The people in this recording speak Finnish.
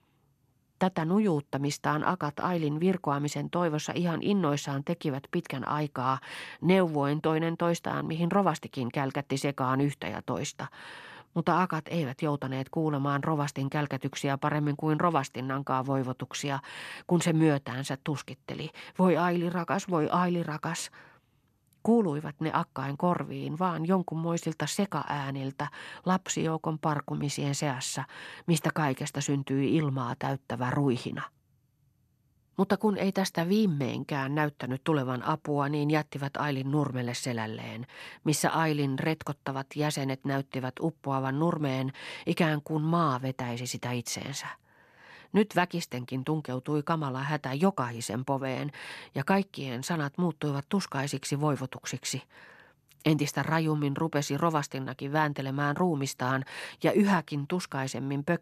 Tätä nujuuttamistaan akat Ailin virkoamisen toivossa ihan innoissaan tekivät pitkän aikaa, neuvoin toinen toistaan, mihin rovastikin kälkätti sekaan yhtä ja toista. Mutta akat eivät joutaneet kuulemaan rovastin kälkätyksiä paremmin kuin rovastin nankaa voivotuksia, kun se myötäänsä tuskitteli. Voi Aili rakas, voi Aili rakas! kuuluivat ne akkain korviin vaan jonkunmoisilta sekaääniltä lapsijoukon parkumisien seassa, mistä kaikesta syntyi ilmaa täyttävä ruihina. Mutta kun ei tästä viimeinkään näyttänyt tulevan apua, niin jättivät Ailin nurmelle selälleen, missä Ailin retkottavat jäsenet näyttivät uppoavan nurmeen, ikään kuin maa vetäisi sitä itseensä. Nyt väkistenkin tunkeutui kamala hätä jokaisen poveen, ja kaikkien sanat muuttuivat tuskaisiksi voivotuksiksi. Entistä rajummin rupesi rovastinnakin vääntelemään ruumistaan, ja yhäkin tuskaisemmin